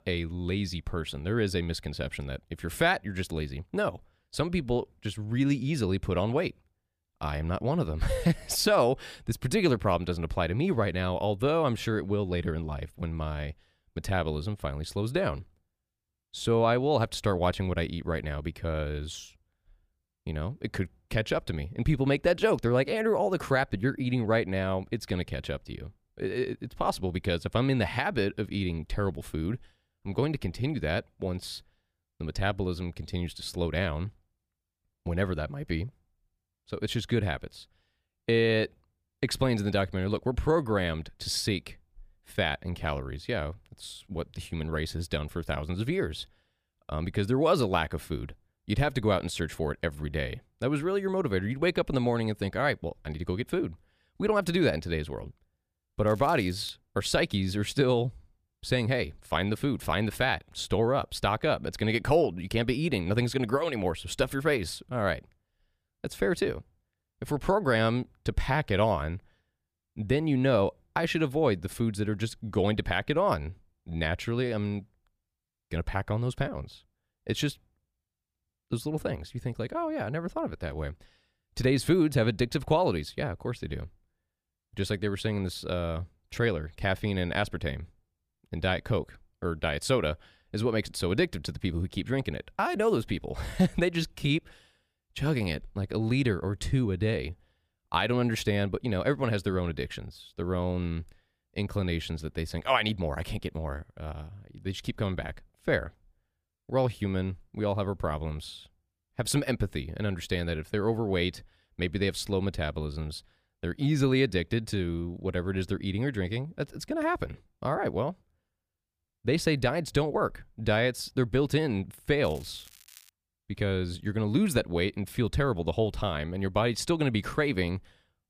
a lazy person there is a misconception that if you're fat you're just lazy no some people just really easily put on weight i am not one of them so this particular problem doesn't apply to me right now although i'm sure it will later in life when my metabolism finally slows down so i will have to start watching what i eat right now because you know it could catch up to me and people make that joke they're like andrew all the crap that you're eating right now it's going to catch up to you it's possible because if I'm in the habit of eating terrible food, I'm going to continue that once the metabolism continues to slow down, whenever that might be. So it's just good habits. It explains in the documentary look, we're programmed to seek fat and calories. Yeah, that's what the human race has done for thousands of years um, because there was a lack of food. You'd have to go out and search for it every day. That was really your motivator. You'd wake up in the morning and think, all right, well, I need to go get food. We don't have to do that in today's world but our bodies our psyches are still saying hey find the food find the fat store up stock up it's going to get cold you can't be eating nothing's going to grow anymore so stuff your face all right that's fair too if we're programmed to pack it on then you know i should avoid the foods that are just going to pack it on naturally i'm going to pack on those pounds it's just those little things you think like oh yeah i never thought of it that way today's foods have addictive qualities yeah of course they do just like they were saying in this uh, trailer, caffeine and aspartame and diet Coke or diet soda is what makes it so addictive to the people who keep drinking it. I know those people. they just keep chugging it like a liter or two a day. I don't understand, but you know, everyone has their own addictions, their own inclinations that they think, oh, I need more. I can't get more. Uh, they just keep coming back. Fair. We're all human. We all have our problems. Have some empathy and understand that if they're overweight, maybe they have slow metabolisms they're easily addicted to whatever it is they're eating or drinking. it's, it's going to happen. all right, well, they say diets don't work. diets, they're built in, fails, because you're going to lose that weight and feel terrible the whole time, and your body's still going to be craving